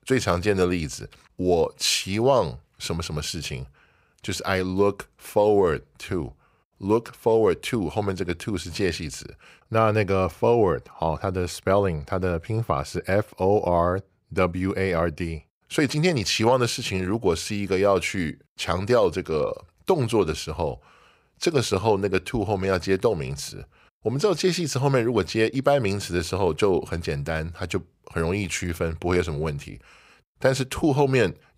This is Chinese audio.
最常见的例子：我期望什么什么事情，就是 I look forward to。look forward to 后面这个 to 是介系词。那那个 forward 好，它的 spelling 它的拼法是 f o r w a r d。所以今天你期望的事情，如果是一个要去强调这个动作的时候，这个时候那个 to 后面要接动名词。我们知道介系词后面如果接一般名词的时候就很简单，它就很容易区分，不会有什么问题。但是 to 后面